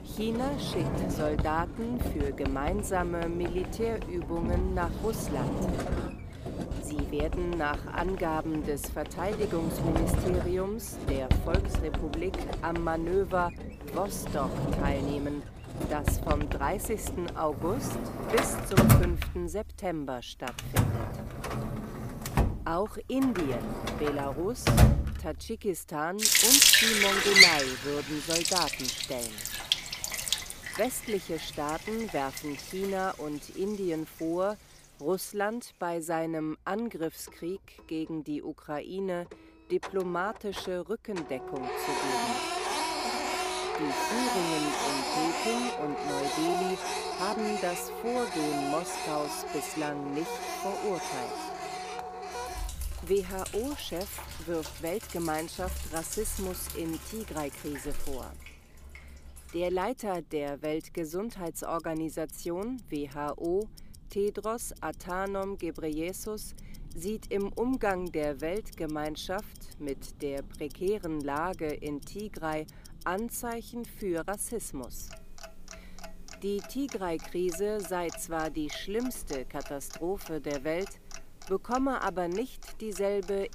China schickt Soldaten für gemeinsame Militärübungen nach Russland. Sie werden nach Angaben des Verteidigungsministeriums der Volksrepublik am Manöver Wostok teilnehmen, das vom 30. August bis zum 5. September stattfindet auch Indien, Belarus, Tadschikistan und die Mongolei würden Soldaten stellen. Westliche Staaten werfen China und Indien vor, Russland bei seinem Angriffskrieg gegen die Ukraine diplomatische Rückendeckung zu geben. Die Führungen in Peking und Neu-Delhi haben das Vorgehen Moskaus bislang nicht verurteilt. WHO-Chef wirft Weltgemeinschaft Rassismus in Tigray-Krise vor. Der Leiter der Weltgesundheitsorganisation WHO, Tedros Adhanom Ghebreyesus, sieht im Umgang der Weltgemeinschaft mit der prekären Lage in Tigray Anzeichen für Rassismus. Die Tigray-Krise sei zwar die schlimmste Katastrophe der Welt, Bekomme aber nicht dieselbe